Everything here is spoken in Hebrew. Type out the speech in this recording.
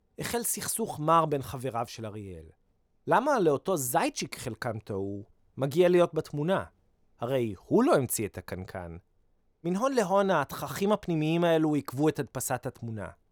החל סכסוך מר בין חבריו של אריאל. למה לאותו זייצ'יק חלקם טעו, מגיע להיות בתמונה? הרי הוא לא המציא את הקנקן. מנהול להון התככים הפנימיים האלו עיכבו את הדפסת התמונה.